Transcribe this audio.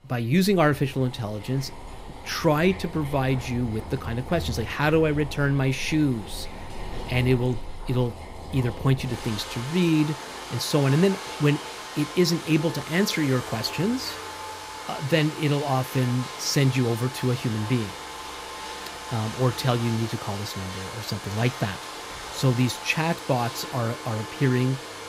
by using artificial intelligence try to provide you with the kind of questions like how do I return my shoes and it will it'll either point you to things to read and so on and then when it isn't able to answer your questions uh, then it'll often send you over to a human being um, or tell you you need to call this number or something like that. So these chatbots are, are appearing